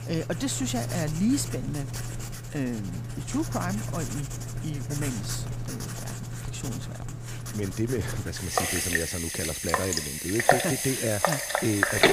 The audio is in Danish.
Øh, og det, synes jeg, er lige spændende øh, i true crime og i, i romanens øh, verden, i fiktionens verden. Men det med, hvad skal man sige, det som jeg så nu kalder splatterelementet, ikke? Det, det, det, det er, ja.